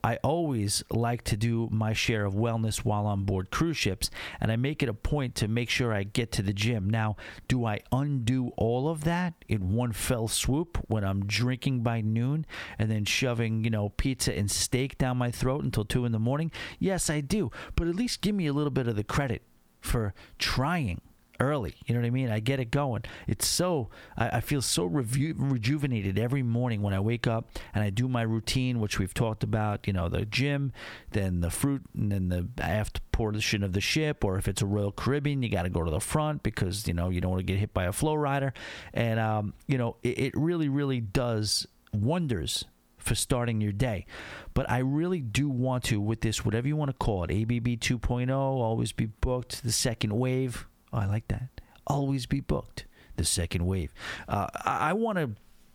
I always like to do my share of wellness while on board cruise ships. And I make it a point to make sure I get to the gym. Now, do I undo all of that in one fell swoop when I'm drinking by noon and then shoving, you know, pizza and steak down my throat until two in the morning? Yes, I do. But at least give me a little bit of the credit for trying. Early, you know what I mean? I get it going. It's so, I, I feel so reju- rejuvenated every morning when I wake up and I do my routine, which we've talked about you know, the gym, then the fruit, and then the aft portion of the ship. Or if it's a Royal Caribbean, you got to go to the front because, you know, you don't want to get hit by a flow rider. And, um, you know, it, it really, really does wonders for starting your day. But I really do want to, with this, whatever you want to call it, ABB 2.0, always be booked, the second wave. Oh, I like that. Always be booked. The second wave. Uh, I, I want to